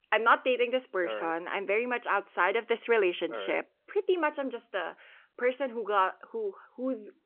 I'm not dating this person. Right. I'm very much outside of this relationship. Right. Pretty much, I'm just a person who got who who's